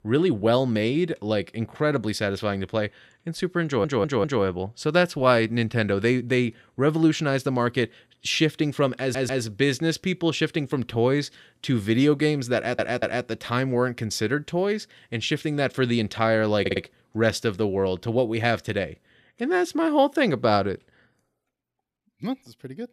really well made like incredibly satisfying to play and super enjoyable so that's why nintendo they they revolutionized the market Shifting from as business people, shifting from toys to video games that at the time weren't considered toys and shifting that for the entire like rest of the world to what we have today, and that's my whole thing about it. Well, that's pretty good,